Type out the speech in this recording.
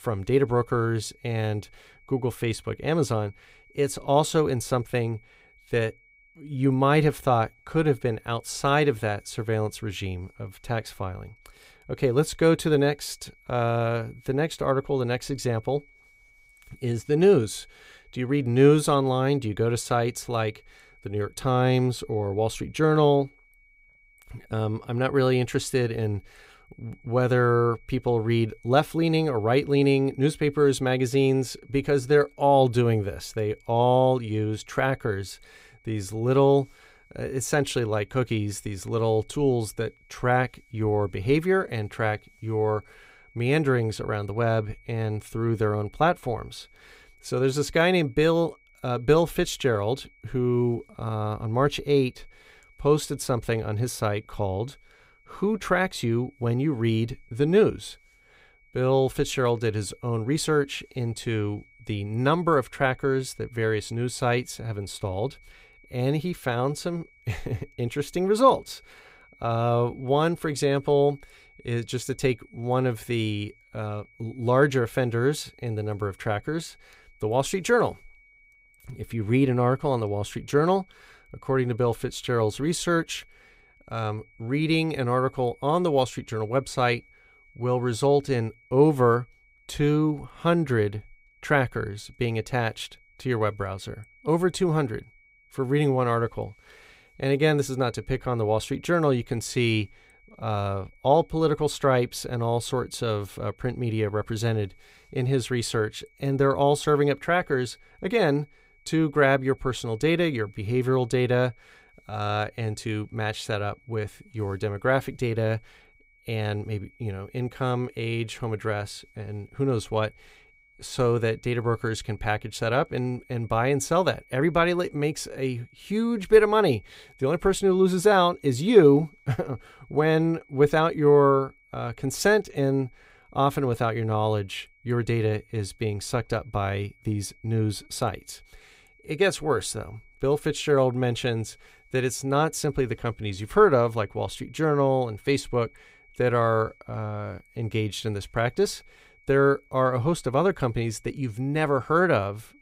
data brokers and google facebook amazon it's also in something that you might have thought could have been outside of that surveillance regime of tax filing okay let's go to the next uh, the next article the next example is the news do you read news online do you go to sites like the new york times or wall street journal um, I'm not really interested in whether people read left leaning or right leaning newspapers magazines because they're all doing this. They all use trackers, these little uh, essentially like cookies, these little tools that track your behavior and track your meanderings around the web and through their own platforms so there's this guy named bill uh, Bill Fitzgerald who uh, on March 8th, Posted something on his site called Who Tracks You When You Read the News. Bill Fitzgerald did his own research into the number of trackers that various news sites have installed, and he found some interesting results. Uh, one, for example, is just to take one of the uh, larger offenders in the number of trackers the Wall Street Journal. If you read an article on the Wall Street Journal, According to Bill Fitzgerald's research, um, reading an article on the Wall Street Journal website will result in over 200 trackers being attached to your web browser. Over 200 for reading one article. And again, this is not to pick on the Wall Street Journal. You can see uh, all political stripes and all sorts of uh, print media represented in his research. And they're all serving up trackers. Again, to grab your personal data, your behavioral data, uh, and to match that up with your demographic data, and maybe you know income, age, home address, and who knows what, so that data brokers can package that up and and buy and sell that. Everybody makes a huge bit of money. The only person who loses out is you, when without your uh, consent and often without your knowledge, your data is being sucked up by these news sites. It gets worse though. Bill Fitzgerald mentions that it's not simply the companies you've heard of, like Wall Street Journal and Facebook, that are uh, engaged in this practice. There are a host of other companies that you've never heard of